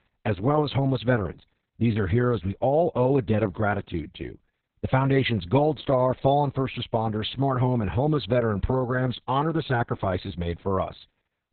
as well as homeless veterans. These are heroes we all owe a debt of gratitude to. The Foundation's Gold Star, Fallen First Responders, Smart Home, and Homeless Veteran programs honor the sacrifices made for us.